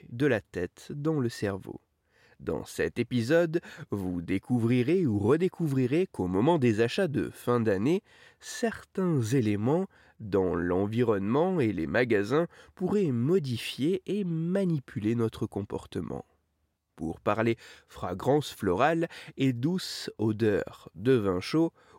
de la tête dans le cerveau. Dans cet épisode, vous découvrirez ou redécouvrirez qu'au moment des achats de fin d'année, certains éléments dans l'environnement et les magasins pourraient modifier et manipuler notre comportement pour parler fragrance florale et douce odeur de vin chaud